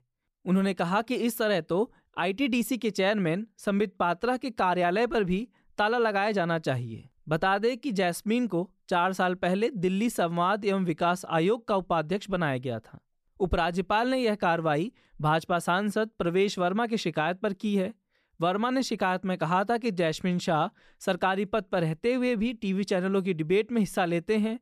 उन्होंने कहा कि इस तरह तो आईटीडीसी के चेयरमैन संबित पात्रा के कार्यालय पर भी ताला लगाया जाना चाहिए बता दें कि जैस्मीन को चार साल पहले दिल्ली संवाद एवं विकास आयोग का उपाध्यक्ष बनाया गया था उपराज्यपाल ने यह कार्रवाई भाजपा सांसद प्रवेश वर्मा की शिकायत पर की है वर्मा ने शिकायत में कहा था कि जैस्मीन शाह सरकारी पद पर रहते हुए भी टीवी चैनलों की डिबेट में हिस्सा लेते हैं